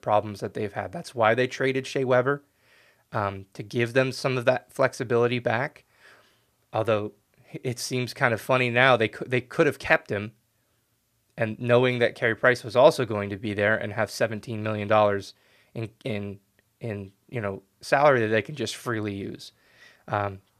problems that they've had. That's why they traded Shea Weber um, to give them some of that flexibility back. Although it seems kind of funny now, they co- they could have kept him, and knowing that Kerry Price was also going to be there and have seventeen million dollars in in in you know salary that they can just freely use. Um,